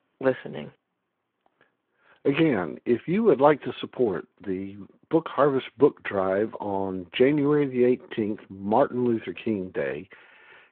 listening. Again, if you would like to support the Book Harvest Book Drive on January the eighteenth, Martin Luther King Day.